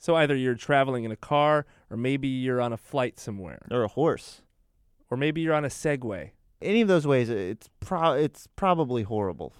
So either you're traveling in a car. Or maybe you're on a flight somewhere. Or a horse. Or maybe you're on a Segway. Any of those ways, it's pro- it's probably horrible for